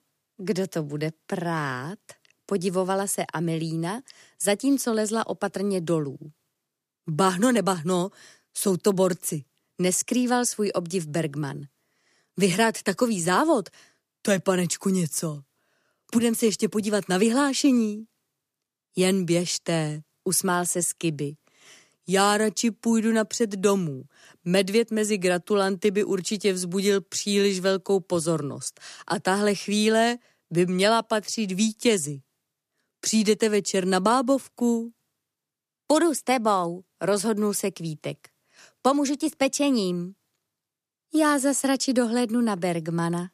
Kdo to bude prát? podivovala se Amelína, zatímco lezla opatrně dolů. Bahno nebahno, jsou to borci, neskrýval svůj obdiv Bergman. Vyhrát takový závod, to je panečku něco. Půjdeme se ještě podívat na vyhlášení. Jen běžte, usmál se Skiby. Já radši půjdu napřed domů. Medvěd mezi gratulanty by určitě vzbudil příliš velkou pozornost. A tahle chvíle by měla patřit vítězi. Přijdete večer na bábovku? Půjdu s tebou, rozhodnul se kvítek. Pomůžu ti s pečením. Já zasrači dohlednu na Bergmana,